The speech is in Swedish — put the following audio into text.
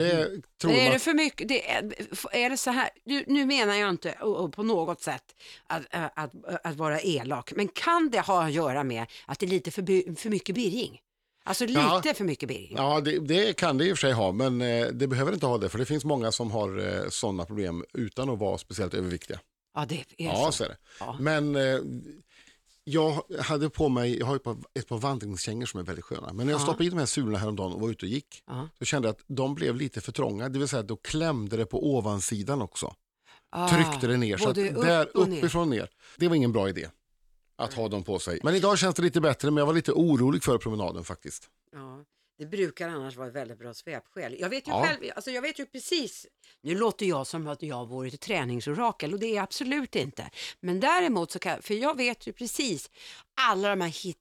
det så här, du, nu menar jag inte och, och på något sätt att, att, att, att vara elak, men kan det ha att göra med att det är lite för, för mycket Birging? Alltså ja, lite för mycket Birging. Ja det, det kan det ju och för sig ha, men det behöver inte ha det för det finns många som har sådana problem utan att vara speciellt överviktiga. Ja det är så. Ja, så är det. ja. Men, jag hade på mig, jag har ett par vandringskängor som är väldigt sköna. Men när jag Aha. stoppade i de här sulorna häromdagen och var ute och gick. Aha. så kände jag att de blev lite för trånga, det vill säga att då klämde det på ovansidan också. Ah. Tryckte det ner, Både så att upp- ner. där uppifrån ner. Det var ingen bra idé att ha dem på sig. Men idag känns det lite bättre, men jag var lite orolig för promenaden faktiskt. Aha. Det brukar annars vara väldigt bra svepskäl. Jag, ja. alltså jag vet ju precis. Nu låter jag som att jag har varit i träningsorakel och det är absolut inte. Men däremot så kan för jag vet ju precis alla de